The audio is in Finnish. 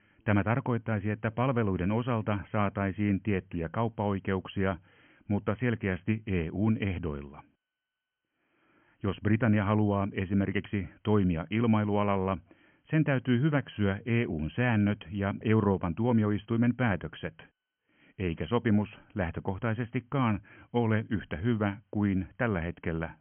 Tämä tarkoittaisi, että palveluiden osalta saataisiin tiettyjä kauppaoikeuksia, mutta selkeästi EU:n ehdoilla. Jos Britannia haluaa esimerkiksi toimia ilmailualalla, sen täytyy hyväksyä EU:n säännöt ja Euroopan tuomioistuimen päätökset. Eikä sopimus lähtökohtaisestikaan ole yhtä hyvä kuin tällä hetkellä